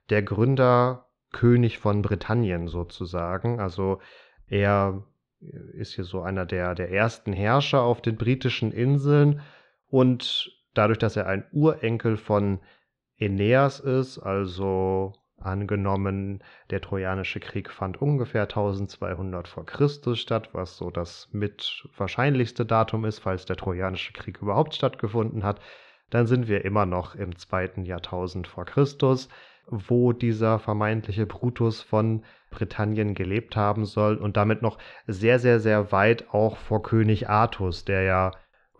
der Gründer König von Britannien sozusagen. Also, er ist hier so einer der, der ersten Herrscher auf den britischen Inseln und dadurch, dass er ein Urenkel von Aeneas ist, also angenommen, der Trojanische Krieg fand ungefähr 1200 vor Christus statt, was so das mitwahrscheinlichste Datum ist, falls der Trojanische Krieg überhaupt stattgefunden hat, dann sind wir immer noch im zweiten Jahrtausend vor Christus, wo dieser vermeintliche Brutus von Britannien gelebt haben soll und damit noch sehr sehr sehr weit auch vor König Artus, der ja